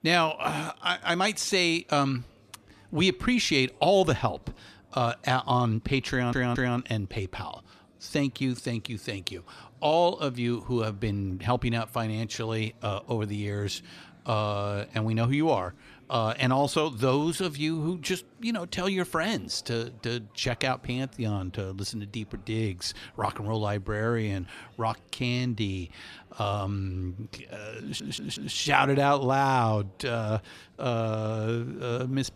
Now, uh, I, I might say um, we appreciate all the help uh, at, on Patreon and PayPal. Thank you, thank you, thank you. All of you who have been helping out financially uh, over the years, uh, and we know who you are. Uh, and also those of you who just, you know, tell your friends to, to check out Pantheon, to listen to Deeper Digs, Rock and Roll Librarian, Rock Candy, um, uh, Shout It Out Loud, uh, uh, uh, Miss